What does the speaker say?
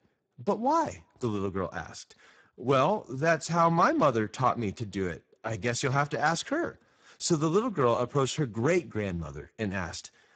But why? The little girl asked. Well, that's how my mother taught me to do it. I guess you'll have to ask her. So the little girl approached her great grandmother and asked,